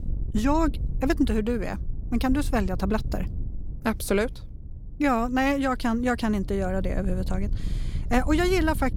Jag, jag vet inte hur du är, men kan du svälja tabletter? Absolut. Ja, Nej, jag kan, jag kan inte göra det överhuvudtaget. Eh, och Jag gillar